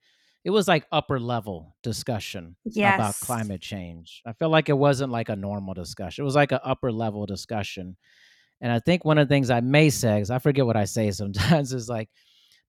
it was like upper level discussion yes. about climate change. I felt like it wasn't like a normal discussion. It was like an upper level discussion. And I think one of the things I may say, because I forget what I say sometimes, is like